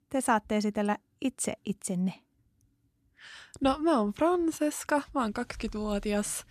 Te saatte esitellä itse itsenne. No mä oon Francesca, mä oon 20-vuotias